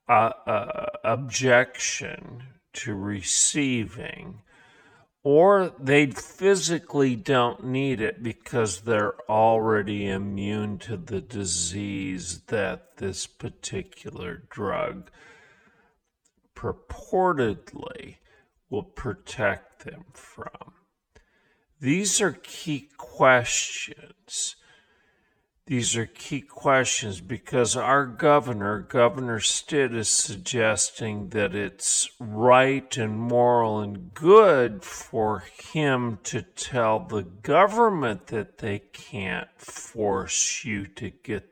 uh, uh, objection to receiving, or they physically don't need it because they're already immune to the disease that this particular drug. Purportedly, will protect them from? These are key questions. These are key questions because our governor, Governor Stitt, is suggesting that it's right and moral and good for him to tell the government that they can't force you to get